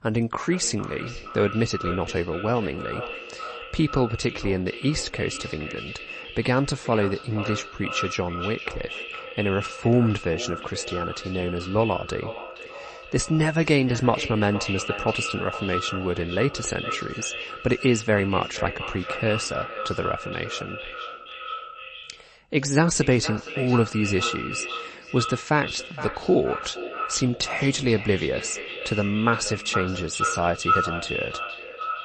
and increasingly, though admittedly not overwhelmingly, people, particularly in the east coast of England, began to follow the English preacher John Wycliffe in a reformed version of Christianity known as Lollardy. This never gained as much momentum as the Protestant Reformation would in later centuries, but it is very much like a precursor to the Reformation. Exacerbating all of these issues was the fact that the court seemed totally oblivious to the massive changes society had endured.